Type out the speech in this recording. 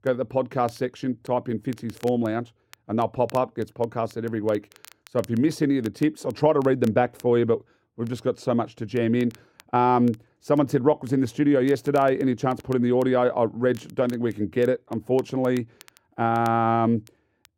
go to the podcast section, type in Fitzy's Form Lounge, and they'll pop up, gets podcasted every week. So if you miss any of the tips, I'll try to read them back for you, but... We've just got so much to jam in. Um, someone said Rock was in the studio yesterday. Any chance to put in the audio? I, Reg, don't think we can get it, unfortunately. Um,